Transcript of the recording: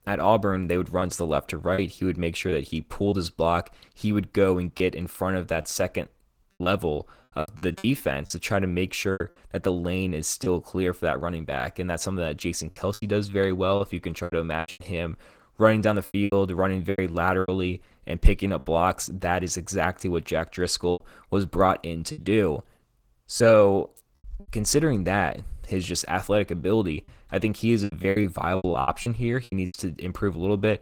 at Auburn they would run to the left to right, he would make sure that he pulled his block. He would go and get in front of that second level of the defense to try to make sure that the lane is still clear for that running back. And that's something that Jason Kelsey does very well. If you can try to imagine him running down the field, running very laterally and picking up blocks, that is exactly what Jack Driscoll was brought in to do. So, considering that, his just athletic ability. I think he is a very viable option here. He needs to improve a little bit.